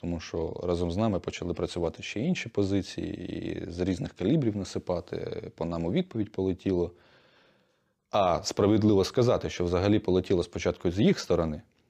що разом з нами почали працювати ще інші позиції, і з різних калібрів насипати. По нам у відповідь полетіло. А справедливо сказати, що взагалі полетіло спочатку з їх сторони,